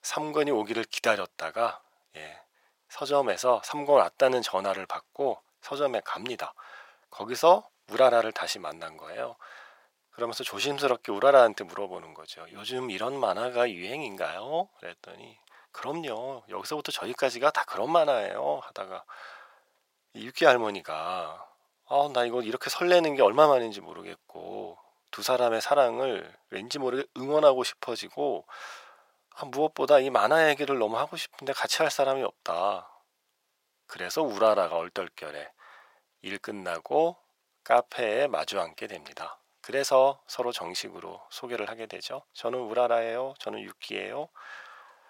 삼군이 오기를 기다렸다가, 예, 서점에서 삼군 왔다는 전화를 받고 서점에 갑니다. 거기서 우라라를 다시 만난 거예요. 그러면서 조심스럽게 우라라한테 물어보는 거죠. 요즘 이런 만화가 유행인가요? 그랬더니, 그럼요. 여기서부터 저희까지가 다 그런 만화예요. 하다가, 이 육개 할머니가, 아, 나 이거 이렇게 설레는 게 얼마만인지 모르겠고, 두 사람의 사랑을 왠지 모르게 응원하고 싶어지고, 아, 무엇보다 이 만화 얘기를 너무 하고 싶은데 같이 할 사람이 없다. 그래서 우라라가 얼떨결에 일 끝나고 카페에 마주앉게 됩니다. 그래서 서로 정식으로 소개를 하게 되죠. 저는 우라라예요. 저는 육기예요.